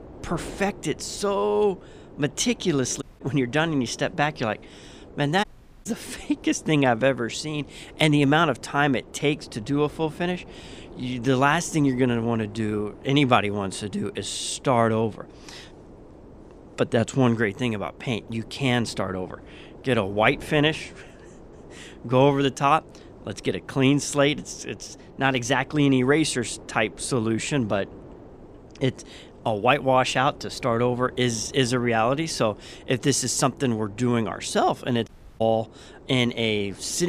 perfect it so meticulously that when you're done and you step back you're like man that is the fakest thing i've ever seen and the amount of time it takes to do a full finish you, the last thing you're gonna want to do, anybody wants to do, is start over. But that's one great thing about paint—you can start over. Get a white finish, go over the top. Let's get a clean slate. its, it's not exactly an eraser type solution, but it's a whitewash out to start over is—is is a reality. So if this is something we're doing ourselves and it's wall. In a